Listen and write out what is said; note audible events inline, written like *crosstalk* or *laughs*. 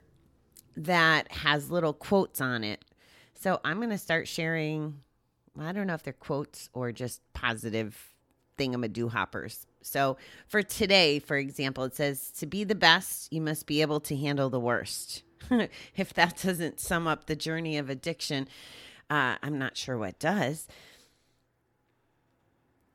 that has little quotes on it. So, I'm going to start sharing. I don't know if they're quotes or just positive do hoppers. So, for today, for example, it says to be the best, you must be able to handle the worst. *laughs* if that doesn't sum up the journey of addiction, uh, I'm not sure what does.